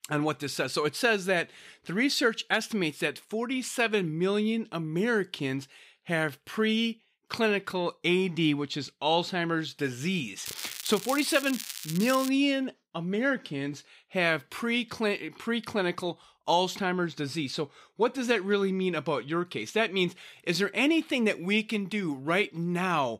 And what this says. So it says that the research estimates that 47 million Americans have preclinical AD, which is Alzheimer's disease. So 47 million Americans have pre-clin- preclinical Alzheimer's disease. So what does that really mean about your case? That means is there anything that we can do right now